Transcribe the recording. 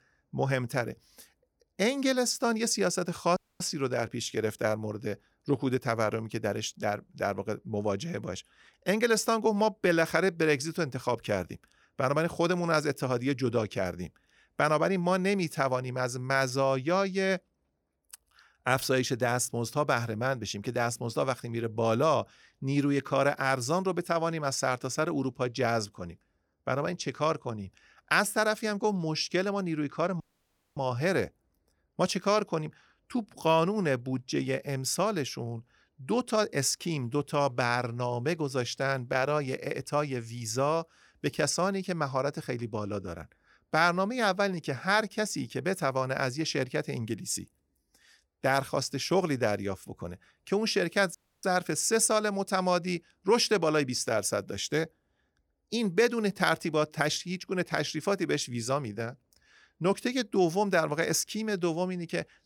مهمتره انگلستان یه سیاست خاصی رو در پیش گرفت در مورد رکود تورمی که درش در, در واقع مواجهه باش انگلستان گفت ما بالاخره برگزیت رو انتخاب کردیم بنابراین خودمون رو از اتحادیه جدا کردیم بنابراین ما نمیتوانیم از مزایای افزایش دستمزدها بهره مند بشیم که دستمزدها وقتی میره بالا نیروی کار ارزان رو بتوانیم از سرتاسر سر اروپا جذب کنیم بنابراین چه کار کنیم از طرفی هم گفت مشکل ما نیروی کار ماهره ما چه کار کنیم تو قانون بودجه امسالشون دوتا اسکیم دو تا برنامه گذاشتن برای اعطای ویزا به کسانی که مهارت خیلی بالا دارن برنامه اول که هر کسی که بتونه از یه شرکت انگلیسی درخواست شغلی دریافت بکنه که اون شرکت ظرف سه سال متمادی رشد بالای 20 درصد داشته این بدون ترتیبات تش... هیچگونه گونه تشریفاتی بهش ویزا میدن نکته دوم در واقع اسکیم دوم اینه